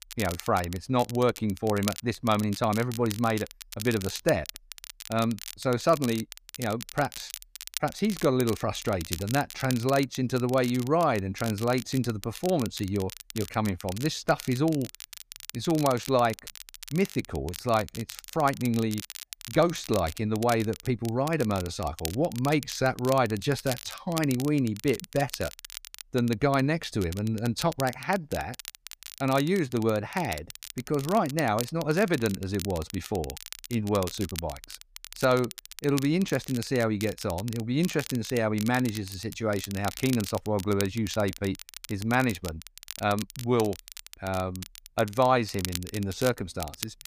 you know, frame. It's not working for him at this moment in time. Everybody's made a bit of a step. Um, so suddenly, you know, perhaps, perhaps he's got a little frustrated and that translates into the way you ride and translates into the performance that you're, you're coming from. This stuff is all, it's almost like mythical. It's like, it's frighteningly. Ghost like in the way that people ride a motorcycle? What makes that rider just that tiny weeny bit better than the guy next to him? And, and Top Rack had that. And I use the word had because right now it's not as evident as it was before in World Superbikes. So it'll be interesting to see how he gets on. It'll be interesting to see how he manages the situation and how Keenan software Glue, as you say, Pete, his management um, will um, advise him in in the circumstances.